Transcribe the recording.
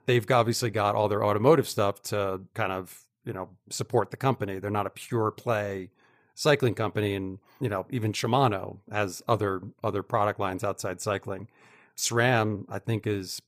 they've obviously got all their automotive stuff to kind of you know support the company they're not a pure play cycling company and you know even shimano has other other product lines outside cycling sram i think is